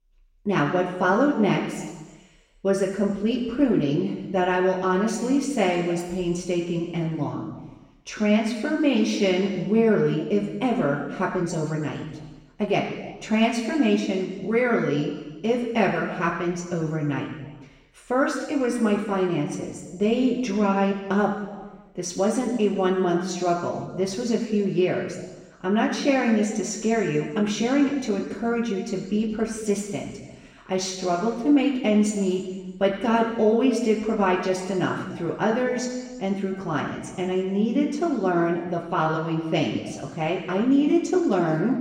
Now, what followed next was a complete pruning that I will honestly say was painstaking and long. Transformation rarely, if ever, happens overnight. Again, transformation rarely, if ever, happens overnight. First it was my finances they dried up this wasn't a one month struggle this was a few years i'm not sharing this to scare you i'm sharing it to encourage you to be persistent i struggled to make ends meet but god always did provide just enough through others and through clients and i needed to learn the following things okay i needed to learn